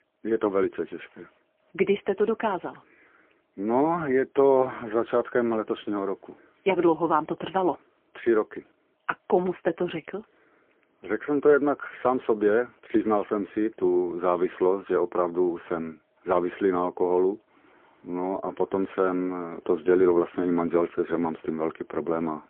Je to velice těžké. Kdy jste to dokázal? No, je to začátkem letošního roku. Jak dlouho vám to trvalo? Tři roky. A komu jste to řekl? Řekl jsem to jednak sám sobě. Přiznal jsem si tu závislost, že opravdu jsem závislý na alkoholu. No a potom jsem to sdělil vlastně i manželce, že mám s tím velký problém a